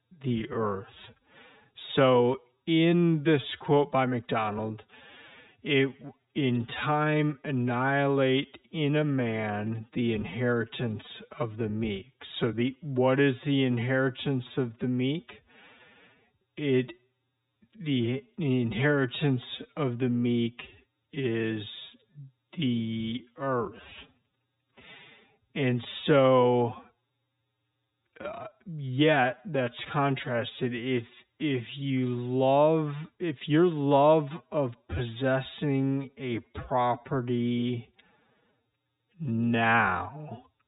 the earth. So in this quote by McDonald, it in time annihilate in a man the inheritance of the meek. So the what is the inheritance of the meek? It the inheritance of the meek is the earth. And so uh, yet that's contrasted. If if you love if your love of possessing a property now